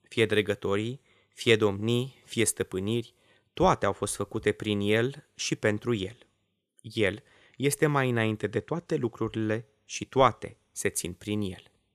fie dregătorii, fie domnii, fie stăpâniri, toate au fost făcute prin el și pentru el. El este mai înainte de toate lucrurile și toate se țin prin el.